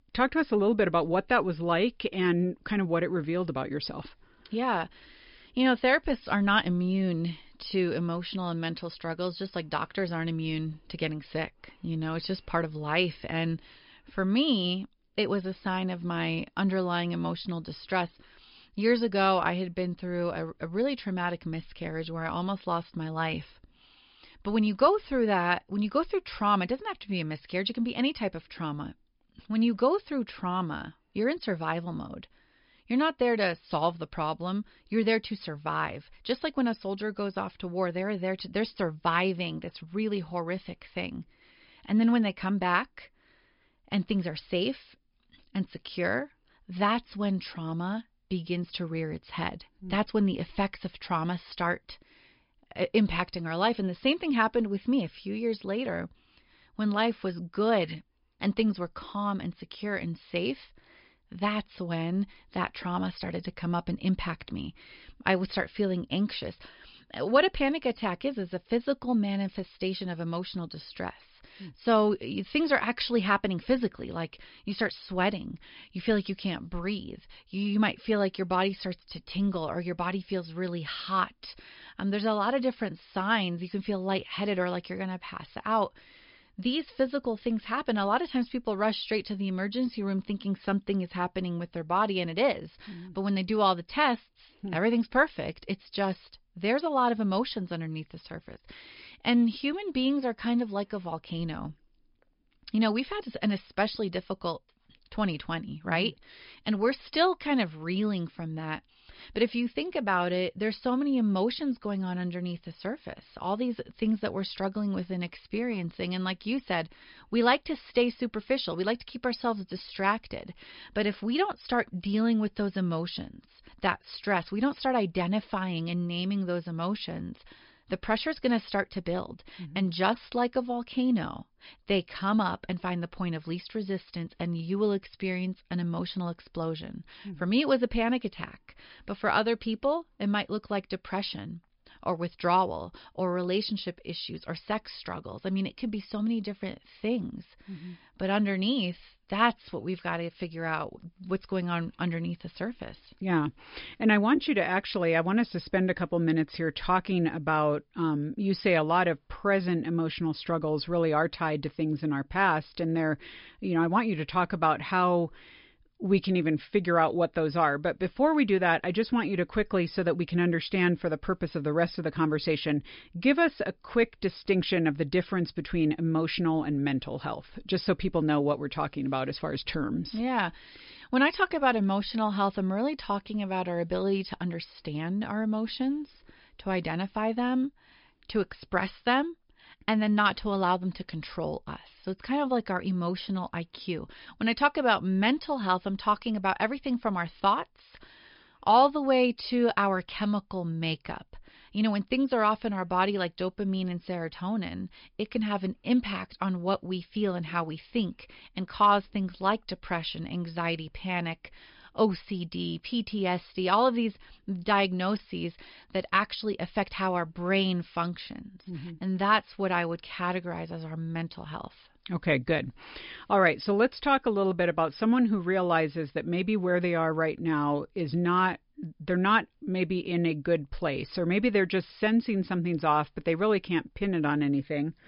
talk to us a little bit about what that was like and kind of what it revealed about yourself. Yeah. You know, therapists are not immune to emotional and mental struggles, just like doctors aren't immune to getting sick. You know, it's just part of life. And for me, it was a sign of my underlying emotional distress. Years ago, I had been through a, a really traumatic miscarriage where I almost lost my life. But when you go through that, when you go through trauma, it doesn't have to be a miscarriage, it can be any type of trauma. When you go through trauma, you're in survival mode. You're not there to solve the problem. You're there to survive. Just like when a soldier goes off to war, they're there to they're surviving this really horrific thing. And then when they come back and things are safe and secure, that's when trauma begins to rear its head. Mm-hmm. That's when the effects of trauma start uh, impacting our life. And the same thing happened with me a few years later. When life was good and things were calm and secure and safe, that's when that trauma started to come up and impact me. I would start feeling anxious. What a panic attack is, is a physical manifestation of emotional distress. Mm-hmm. So things are actually happening physically, like you start sweating, you feel like you can't breathe, you, you might feel like your body starts to tingle or your body feels really hot. Um, there's a lot of different signs. You can feel lightheaded or like you're going to pass out. These physical things happen. A lot of times people rush straight to the emergency room thinking something is happening with their body, and it is. Mm-hmm. But when they do all the tests, everything's perfect. It's just there's a lot of emotions underneath the surface. And human beings are kind of like a volcano. You know, we've had an especially difficult 2020, right? And we're still kind of reeling from that. But if you think about it, there's so many emotions going on underneath the surface, all these things that we're struggling with and experiencing. And like you said, we like to stay superficial, we like to keep ourselves distracted. But if we don't start dealing with those emotions, that stress, we don't start identifying and naming those emotions. The pressure is going to start to build. Mm-hmm. And just like a volcano, they come up and find the point of least resistance, and you will experience an emotional explosion. Mm-hmm. For me, it was a panic attack, but for other people, it might look like depression. Or withdrawal, or relationship issues, or sex struggles. I mean, it could be so many different things. Mm-hmm. But underneath, that's what we've got to figure out: what's going on underneath the surface. Yeah, and I want you to actually—I want us to spend a couple minutes here talking about. Um, you say a lot of present emotional struggles really are tied to things in our past, and they you know—I want you to talk about how. We can even figure out what those are. But before we do that, I just want you to quickly, so that we can understand for the purpose of the rest of the conversation, give us a quick distinction of the difference between emotional and mental health, just so people know what we're talking about as far as terms. Yeah. When I talk about emotional health, I'm really talking about our ability to understand our emotions, to identify them, to express them. And then not to allow them to control us. So it's kind of like our emotional IQ. When I talk about mental health, I'm talking about everything from our thoughts all the way to our chemical makeup. You know, when things are off in our body, like dopamine and serotonin, it can have an impact on what we feel and how we think and cause things like depression, anxiety, panic. OCD, PTSD, all of these diagnoses that actually affect how our brain functions. Mm-hmm. And that's what I would categorize as our mental health. Okay, good. All right, so let's talk a little bit about someone who realizes that maybe where they are right now is not, they're not maybe in a good place, or maybe they're just sensing something's off, but they really can't pin it on anything,